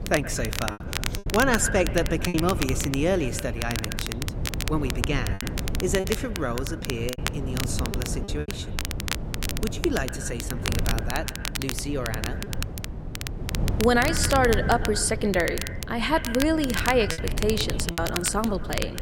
Thanks so far. One aspect that became obvious in the earlier study I mentioned, when we began, is that different roles appear in the ensemble situation. Would you like to say something about that, Lucy or Anna? When I started upper secondary, I had really high expectations about ensemble playing,